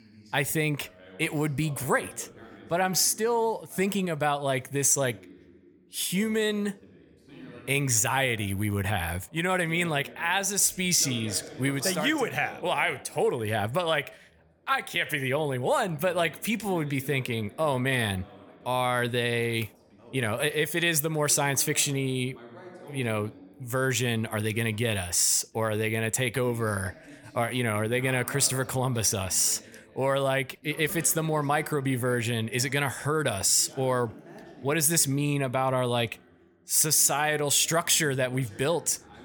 I think it would be great. But I'm still thinking about like this, like human anxiety we would have. You know what I mean? Like as a species, we would say you to, would have. Well, I would totally have. But like. I can't be the only one, but like people would be thinking, oh man, are they, you know, if it is the more science fictiony, you know, version are they going to get us or are they going to take over or you know, are they going to Christopher Columbus us? Or like if it's the more microbe version, is it going to hurt us or what does this mean about our like societal structure that we've built?